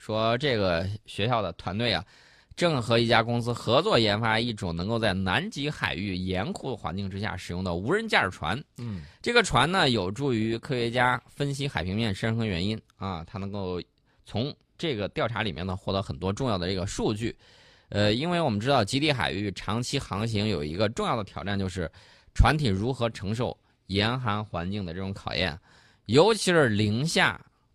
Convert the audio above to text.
说，这个学校的团队啊。正和一家公司合作研发一种能够在南极海域严酷环境之下使用的无人驾驶船。嗯，这个船呢，有助于科学家分析海平面深坑原因啊。它能够从这个调查里面呢，获得很多重要的这个数据。呃，因为我们知道极地海域长期航行有一个重要的挑战，就是船体如何承受严寒环境的这种考验，尤其是零下